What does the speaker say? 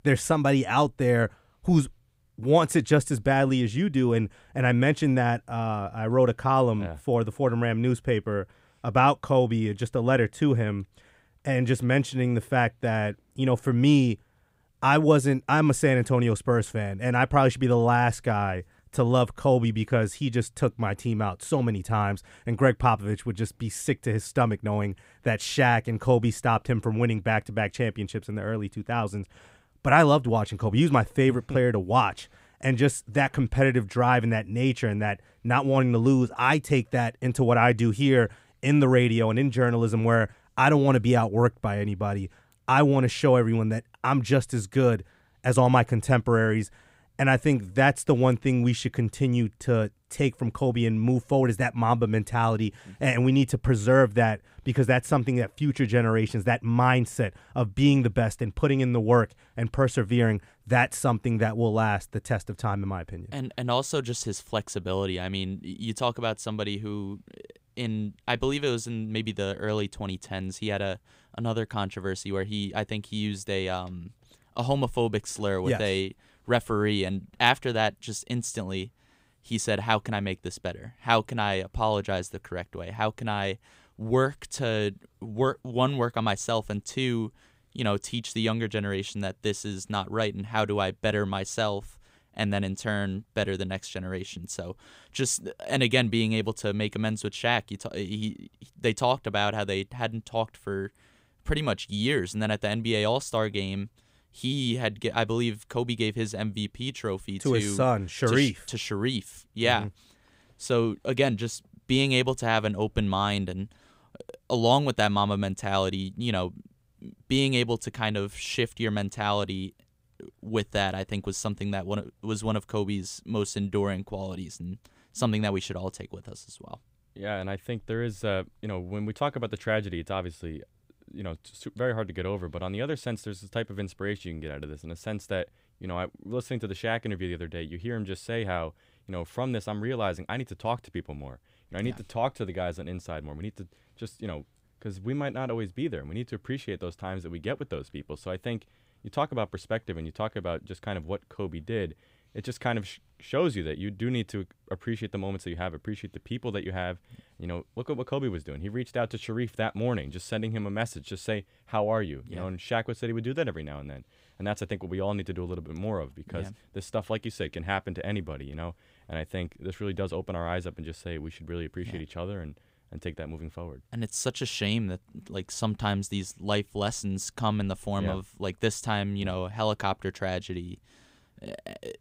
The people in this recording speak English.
there's somebody out there who wants it just as badly as you do. And and I mentioned that uh, I wrote a column yeah. for the Fordham Ram newspaper about Kobe, just a letter to him, and just mentioning the fact that you know for me. I wasn't, I'm a San Antonio Spurs fan, and I probably should be the last guy to love Kobe because he just took my team out so many times. And Greg Popovich would just be sick to his stomach knowing that Shaq and Kobe stopped him from winning back to back championships in the early 2000s. But I loved watching Kobe. He was my favorite player to watch. And just that competitive drive and that nature and that not wanting to lose, I take that into what I do here in the radio and in journalism where I don't want to be outworked by anybody. I want to show everyone that I'm just as good as all my contemporaries. And I think that's the one thing we should continue to take from Kobe and move forward is that Mamba mentality, and we need to preserve that because that's something that future generations, that mindset of being the best and putting in the work and persevering, that's something that will last the test of time, in my opinion. And and also just his flexibility. I mean, you talk about somebody who, in I believe it was in maybe the early 2010s, he had a another controversy where he, I think he used a um, a homophobic slur with yes. a referee and after that just instantly he said how can I make this better how can I apologize the correct way how can I work to work one work on myself and two you know teach the younger generation that this is not right and how do I better myself and then in turn better the next generation so just and again being able to make amends with Shaq he they talked about how they hadn't talked for pretty much years and then at the NBA All-Star game he had, I believe Kobe gave his MVP trophy to, to his son, Sharif. To, to Sharif. Yeah. Mm-hmm. So, again, just being able to have an open mind and uh, along with that mama mentality, you know, being able to kind of shift your mentality with that, I think was something that one of, was one of Kobe's most enduring qualities and something that we should all take with us as well. Yeah. And I think there is, uh, you know, when we talk about the tragedy, it's obviously you know very hard to get over but on the other sense there's this type of inspiration you can get out of this in a sense that you know I listening to the Shaq interview the other day you hear him just say how you know from this I'm realizing I need to talk to people more you know I need yeah. to talk to the guys on inside more we need to just you know cuz we might not always be there we need to appreciate those times that we get with those people so i think you talk about perspective and you talk about just kind of what Kobe did it just kind of sh- Shows you that you do need to appreciate the moments that you have, appreciate the people that you have. You know, look at what Kobe was doing. He reached out to Sharif that morning, just sending him a message, just say, How are you? You yeah. know, and Shaq said he would do that every now and then. And that's, I think, what we all need to do a little bit more of because yeah. this stuff, like you say, can happen to anybody, you know? And I think this really does open our eyes up and just say, We should really appreciate yeah. each other and, and take that moving forward. And it's such a shame that, like, sometimes these life lessons come in the form yeah. of, like, this time, you know, helicopter tragedy